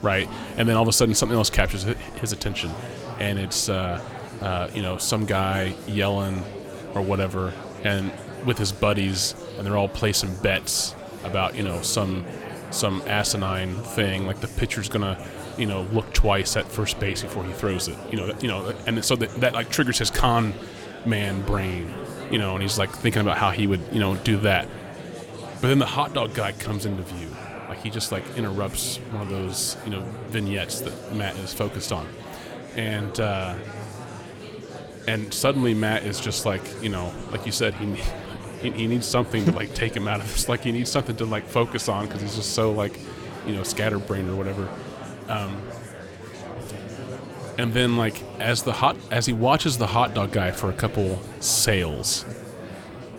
right and then all of a sudden something else captures his attention and it's uh, uh you know some guy yelling or whatever and with his buddies and they're all placing bets about you know some some asinine thing like the pitcher's gonna you know look twice at first base before he throws it you know you know and so that, that like triggers his con man brain you know and he's like thinking about how he would you know do that but then the hot dog guy comes into view like he just like interrupts one of those, you know, vignettes that Matt is focused on. And uh and suddenly Matt is just like, you know, like you said he need, he needs something to like take him out of this. like he needs something to like focus on cuz he's just so like, you know, scatterbrained or whatever. Um and then like as the hot as he watches the hot dog guy for a couple sales,